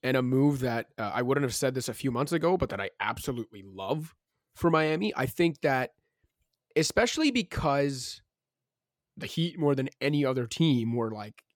and a move that uh, I wouldn't have said this a few months ago, but that I absolutely love for Miami. I think that, especially because the Heat, more than any other team, were like